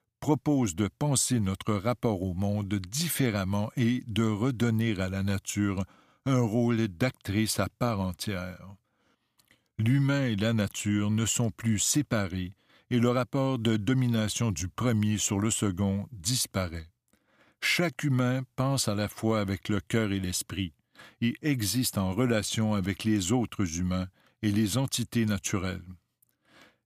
Propose de penser notre rapport au monde différemment et de redonner à la nature un rôle d'actrice à part entière. L'humain et la nature ne sont plus séparés et le rapport de domination du premier sur le second disparaît. Chaque humain pense à la fois avec le cœur et l'esprit et existe en relation avec les autres humains et les entités naturelles.